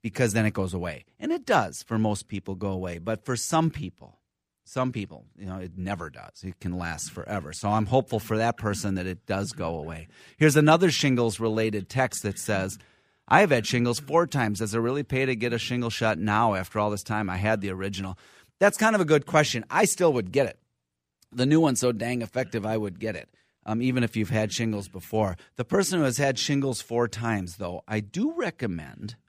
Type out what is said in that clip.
because then it goes away and it does for most people go away but for some people some people you know it never does it can last forever so i'm hopeful for that person that it does go away here's another shingles related text that says i've had shingles four times does it really pay to get a shingle shot now after all this time i had the original that's kind of a good question i still would get it the new ones so dang effective i would get it um, even if you've had shingles before the person who has had shingles four times though i do recommend